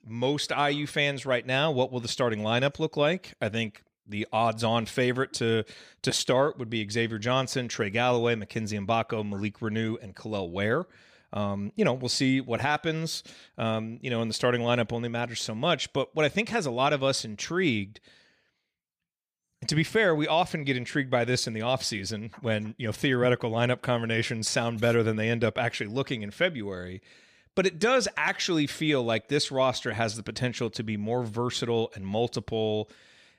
most IU fans right now, what will the starting lineup look like? I think the odds on favorite to to start would be Xavier Johnson, Trey Galloway, McKenzie Mbako, Malik Renu, and Kalel Ware. Um, you know, we'll see what happens. Um, you know, and the starting lineup only matters so much. But what I think has a lot of us intrigued, and to be fair, we often get intrigued by this in the offseason when, you know, theoretical lineup combinations sound better than they end up actually looking in February but it does actually feel like this roster has the potential to be more versatile and multiple